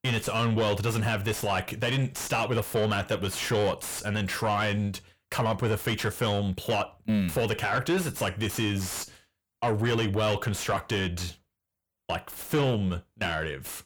in its own world it doesn't have this like they didn't start with a format that was shorts and then try and come up with a feature film plot mm. for the characters it's like this is a really well constructed like film narrative